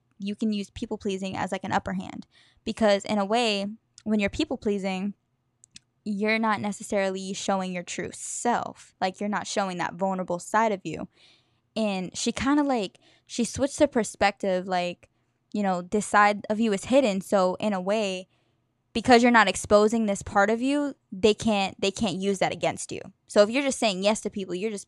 you can use people pleasing as like an upper hand because in a way, when you're people pleasing, you're not necessarily showing your true self like you're not showing that vulnerable side of you and she kind of like she switched the perspective like you know this side of you is hidden so in a way because you're not exposing this part of you they can't they can't use that against you so if you're just saying yes to people you're just